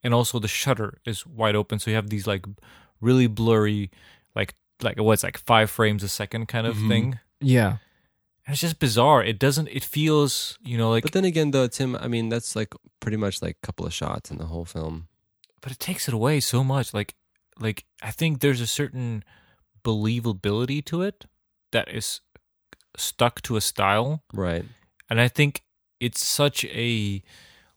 and also the shutter is wide open, so you have these like really blurry, like like what's well, like five frames a second kind of mm-hmm. thing. Yeah, and it's just bizarre. It doesn't. It feels you know like. But then again, though, Tim, I mean, that's like pretty much like a couple of shots in the whole film. But it takes it away so much. Like, like I think there's a certain believability to it that is stuck to a style, right? And I think it's such a